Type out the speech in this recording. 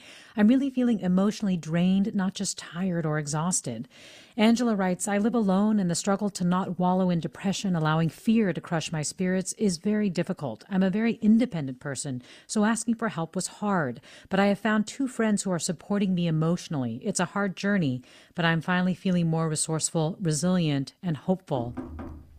I'm really feeling emotionally drained, not just tired or exhausted. Angela writes, I live alone and the struggle to not wallow in depression, allowing fear to crush my spirits, is very difficult. I'm a very independent person, so asking for help was hard. But I have found two friends who are supporting me emotionally. It's a hard journey, but I'm finally feeling more resourceful, resilient, and hopeful.